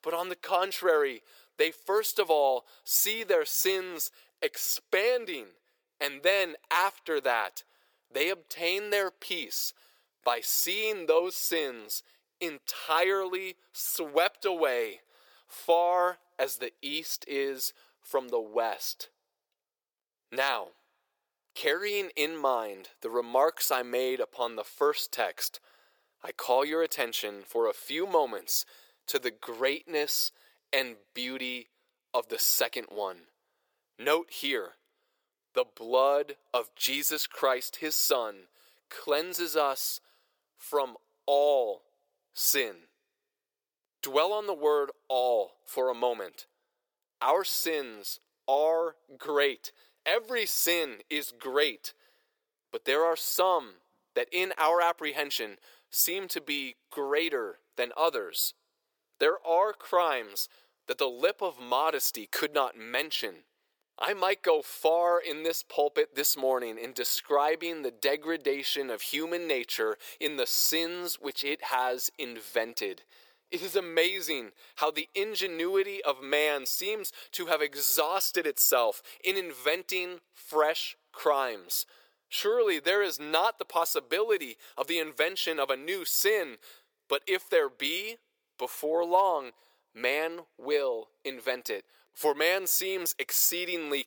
but on the contrary, they first of all see their sins expanding, and then after that, they obtain their peace by seeing those sins entirely swept away, far as the east is from the west. Now, carrying in mind the remarks I made upon the first text, I call your attention for a few moments to the greatness and beauty of the second one note here the blood of jesus christ his son cleanses us from all sin dwell on the word all for a moment our sins are great every sin is great but there are some that in our apprehension seem to be greater than others there are crimes that the lip of modesty could not mention. I might go far in this pulpit this morning in describing the degradation of human nature in the sins which it has invented. It is amazing how the ingenuity of man seems to have exhausted itself in inventing fresh crimes. Surely there is not the possibility of the invention of a new sin, but if there be, Before long, man will invent it. For man seems exceedingly